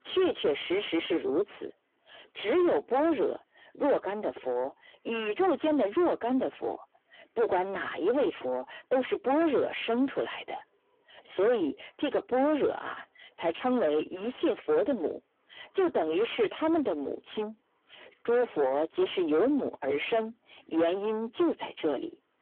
确确实,实实是如此。只有般若，若干的佛，宇宙间的若干的佛，不管哪一位佛，都是般若生出来的。所以这个般若啊，才称为一切佛的母，就等于是他们的母亲。诸佛皆是由母而生，原因就在这里。